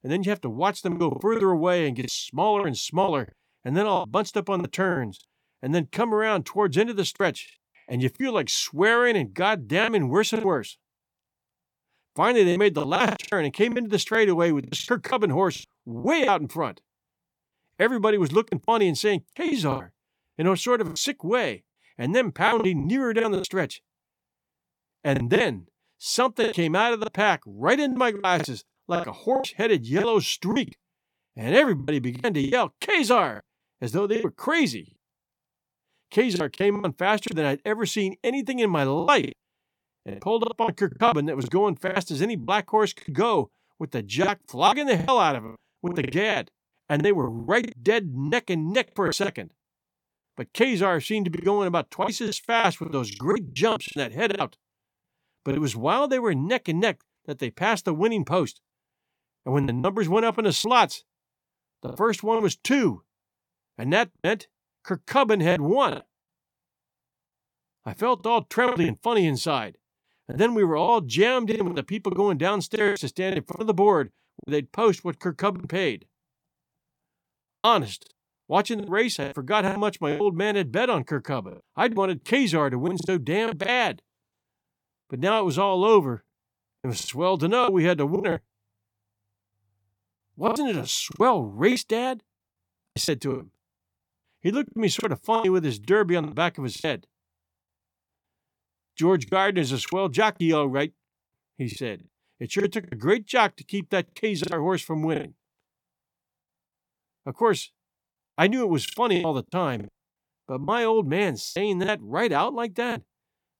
and then you have to watch them go further away and get smaller and smaller, and then all bunched up on the turns, and then come around towards the end of the stretch, and you feel like swearing and goddamming worse and worse. finally they made the last turn and came into the straightaway with this kirkcubbin horse way out in front. Everybody was looking funny and saying Kazar in a sort of a sick way, and then pounding nearer down the stretch. And then something came out of the pack right into my glasses like a horse headed yellow streak, and everybody began to yell Kazar as though they were crazy. Kazar came on faster than I'd ever seen anything in my life and pulled up on Kirkubin that was going fast as any black horse could go with the jock flogging the hell out of him with the gad and they were right dead neck and neck for a second. but kazar seemed to be going about twice as fast with those great jumps and that head out. but it was while they were neck and neck that they passed the winning post. and when the numbers went up in the slots, the first one was two. and that meant kircubbin had won. i felt all trembly and funny inside. and then we were all jammed in with the people going downstairs to stand in front of the board where they'd post what kircubbin paid. Honest, watching the race I'd forgot how much my old man had bet on Kirkcubbin. I'd wanted Khazar to win so damn bad. But now it was all over. It was swell to know we had to winner. Wasn't it a swell race, Dad? I said to him. He looked at me sort of funny with his derby on the back of his head. George Gardner's a swell jockey, all right, he said. It sure took a great jock to keep that Kazar horse from winning. Of course, I knew it was funny all the time, but my old man saying that right out like that